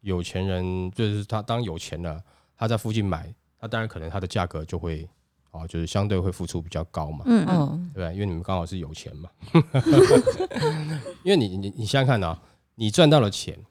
有钱人就是他当有钱了，他在附近买，他当然可能他的价格就会啊、哦，就是相对会付出比较高嘛嗯，嗯，对不对？因为你们刚好是有钱嘛，因为你你你想想看啊、哦，你赚到了钱